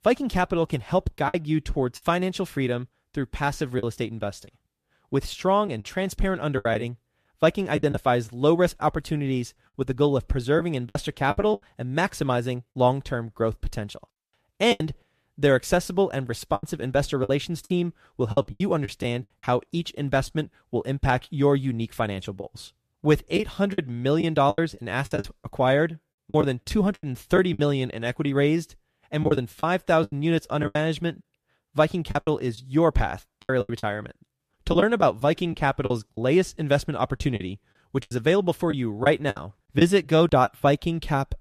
Viking Capital can help guide you towards financial freedom through passive real estate investing. With strong and transparent underwriting, Viking identifies low-risk opportunities with the goal of preserving investor capital and maximizing long-term growth potential. And their accessible and responsive investor relations team will help you understand how each investment will impact your unique financial goals. With $800 million in assets acquired, more than $230 million in equity raised, and more than 5,000 units under management, Viking Capital is your path to early retirement. To learn about Viking Capital's latest investment opportunity, which is available for you right now, visit